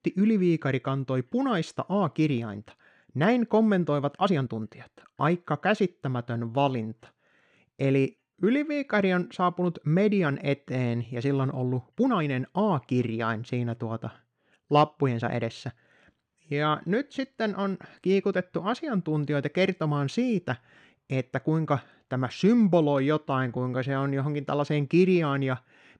yliviikari kantoi punaista A-kirjainta. Näin kommentoivat asiantuntijat. Aika käsittämätön valinta. Eli Yliviikari on saapunut median eteen ja sillä on ollut punainen A-kirjain siinä tuota lappujensa edessä. Ja nyt sitten on kiikutettu asiantuntijoita kertomaan siitä, että kuinka tämä symboloi jotain, kuinka se on johonkin tällaiseen kirjaan ja